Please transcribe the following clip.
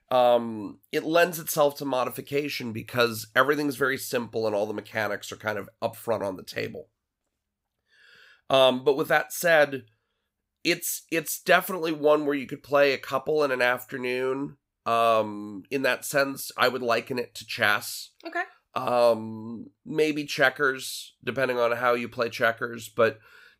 it lends itself to modification because everything's very simple and all the mechanics are kind of up front on the table. Um, but with that said, it's, it's definitely one where you could play a couple in an afternoon. Um, in that sense, I would liken it to chess. Okay um maybe checkers depending on how you play checkers but